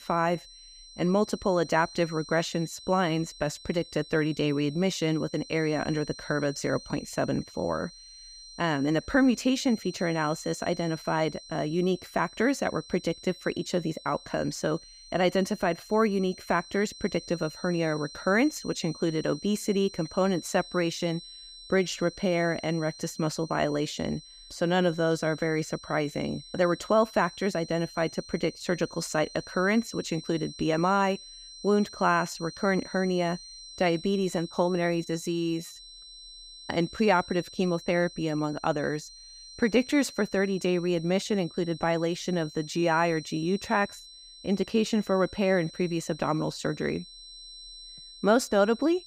0.75. And multiple adaptive regression splines best predicted 30 day readmission with an area under the curve of 0.74. Um, and the permutation feature analysis identified uh, unique factors that were predictive for each of these outcomes. So it identified four unique factors predictive of hernia recurrence, which included obesity, component separation. Bridged repair and rectus muscle violation. So, none of those are very surprising. There were 12 factors identified to predict surgical site occurrence, which included BMI, wound class, recurrent hernia, diabetes and pulmonary disease, and preoperative chemotherapy, among others. Predictors for 30 day readmission included violation of the GI or GU tracts, indication for repair, and previous abdominal surgery most notably